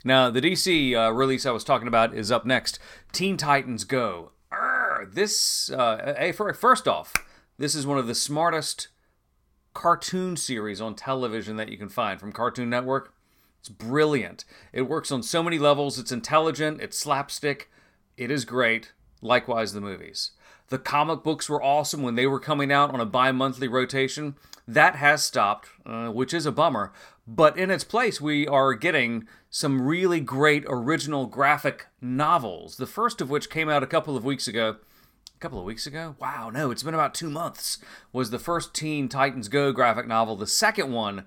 Now, the DC uh, release I was talking about is up next Teen Titans Go. Arr, this, hey, uh, first off, this is one of the smartest cartoon series on television that you can find from Cartoon Network. It's brilliant. It works on so many levels. It's intelligent. It's slapstick. It is great. Likewise, the movies. The comic books were awesome when they were coming out on a bi monthly rotation. That has stopped, uh, which is a bummer. But in its place, we are getting some really great original graphic novels, the first of which came out a couple of weeks ago. A couple of weeks ago? Wow, no, it's been about two months. Was the first Teen Titans Go graphic novel. The second one